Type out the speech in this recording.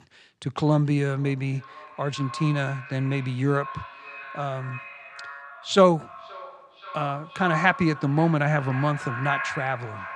to Colombia, maybe Argentina, then maybe Europe. Um, so, uh, kind of happy at the moment. I have a month of not traveling.